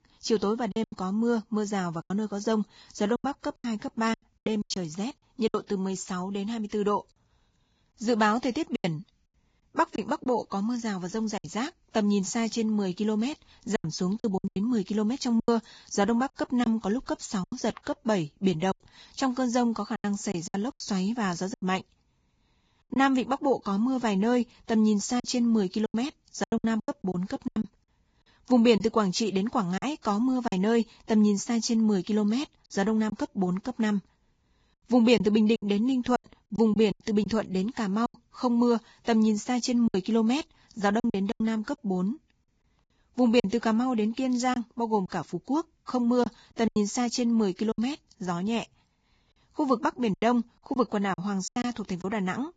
chiều tối và đêm có mưa, mưa rào và có nơi có rông, gió đông bắc cấp 2, cấp 3, đêm trời rét, nhiệt độ từ 16 đến 24 độ. Dự báo thời tiết biển, Bắc Vịnh Bắc Bộ có mưa rào và rông rải rác, tầm nhìn xa trên 10 km, giảm xuống từ 4 đến 10 km trong mưa, gió Đông Bắc cấp 5 có lúc cấp 6, giật cấp 7, biển động, trong cơn rông có khả năng xảy ra lốc xoáy và gió giật mạnh. Nam Vịnh Bắc Bộ có mưa vài nơi, tầm nhìn xa trên 10 km, gió Đông Nam cấp 4, cấp 5. Vùng biển từ Quảng Trị đến Quảng Ngãi có mưa vài nơi, tầm nhìn xa trên 10 km, gió Đông Nam cấp 4, cấp 5, Vùng biển từ Bình Định đến Ninh Thuận, vùng biển từ Bình Thuận đến Cà Mau, không mưa, tầm nhìn xa trên 10 km, gió đông đến đông nam cấp 4. Vùng biển từ Cà Mau đến Kiên Giang, bao gồm cả Phú Quốc, không mưa, tầm nhìn xa trên 10 km, gió nhẹ. Khu vực Bắc Biển Đông, khu vực quần đảo Hoàng Sa thuộc thành phố Đà Nẵng,